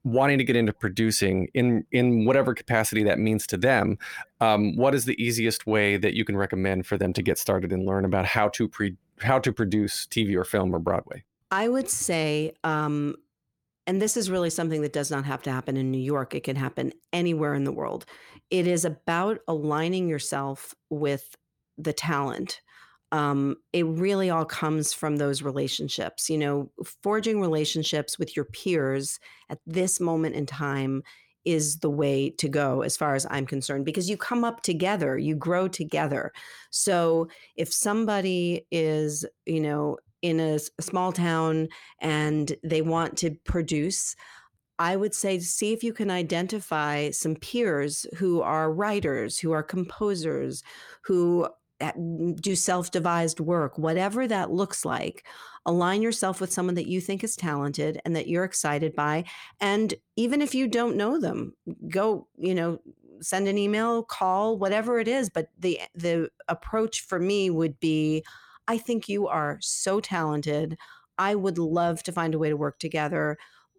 wanting to get into producing in in whatever capacity that means to them. Um, what is the easiest way that you can recommend for them to get started and learn about how to pre how to produce TV or film or Broadway? I would say. um and this is really something that does not have to happen in new york it can happen anywhere in the world it is about aligning yourself with the talent um, it really all comes from those relationships you know forging relationships with your peers at this moment in time is the way to go as far as i'm concerned because you come up together you grow together so if somebody is you know in a small town and they want to produce i would say see if you can identify some peers who are writers who are composers who do self-devised work whatever that looks like align yourself with someone that you think is talented and that you're excited by and even if you don't know them go you know send an email call whatever it is but the the approach for me would be I think you are so talented. I would love to find a way to work together.